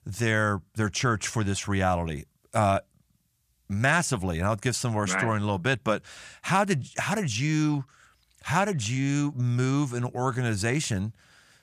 their their church for this reality, uh, massively. And I'll give some of our right. story in a little bit, but how did how did you how did you move an organization